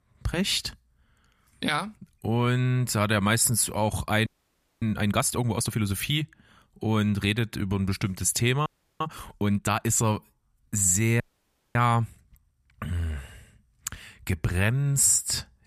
Brecht? Ja. Und da so hat er meistens auch einen, einen Gast irgendwo aus der Philosophie und redet über ein bestimmtes Thema. Und da ist er sehr gebremst.